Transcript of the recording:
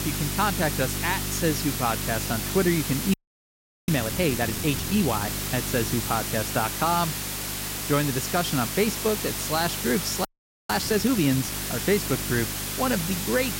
you can contact us at says who podcast on twitter you can email at hey that is h-e-y at says who podcast.com Join the discussion on Facebook at slash group slash says whovians, our Facebook group. One of the great